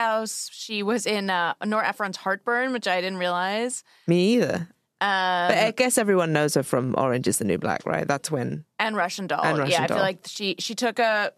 She was in uh, Nora Ephron's Heartburn, which I didn't realize. Me either. Um, but I guess everyone knows her from Orange is the New Black, right? That's when. And Russian Doll. And Russian yeah, Doll. I feel like she she took a